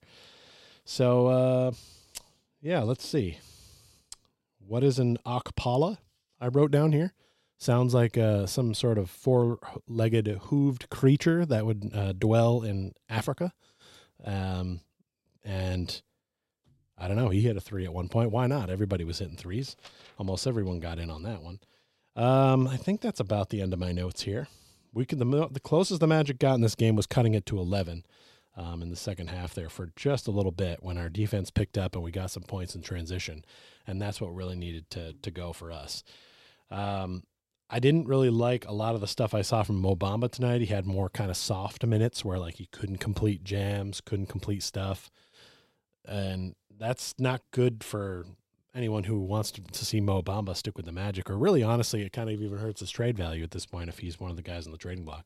So, uh, yeah, let's see. What is an Akpala? I wrote down here. Sounds like uh, some sort of four-legged, hooved creature that would uh, dwell in Africa. Um, and I don't know. He hit a three at one point. Why not? Everybody was hitting threes. Almost everyone got in on that one. Um I think that's about the end of my notes here. We could the, the closest the Magic got in this game was cutting it to 11 um in the second half there for just a little bit when our defense picked up and we got some points in transition and that's what really needed to to go for us. Um I didn't really like a lot of the stuff I saw from Mobamba tonight. He had more kind of soft minutes where like he couldn't complete jams, couldn't complete stuff. And that's not good for Anyone who wants to, to see Mo Bamba stick with the Magic, or really honestly, it kind of even hurts his trade value at this point if he's one of the guys in the trading